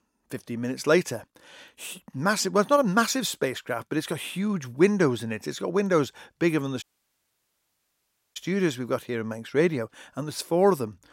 Fifteen minutes later massive well it's not a massive spacecraft but it's got huge windows in it it's got windows bigger than the studios we've got here in Manx radio and there's four of them